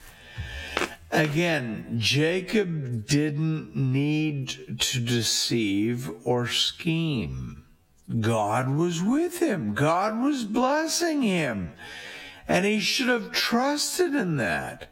Again, Jacob didn't need to deceive or scheme. God was with him. God was blessing him. And he should have trusted in that.